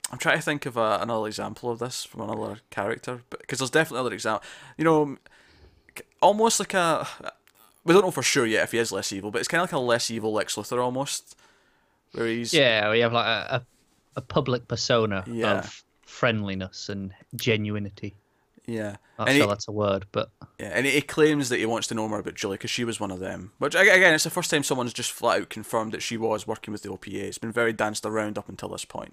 I'm trying to think of a, another example of this from another character, because there's definitely other example. You know, almost like a. We don't know for sure yet if he is less evil, but it's kind of like a less evil Lex Luthor almost, where he's. Yeah, we have like a, a, a public persona yeah. of friendliness and genuinity. Yeah, I sure that's a word, but yeah, and he, he claims that he wants to know more about Julie because she was one of them. Which again, it's the first time someone's just flat out confirmed that she was working with the OPA. It's been very danced around up until this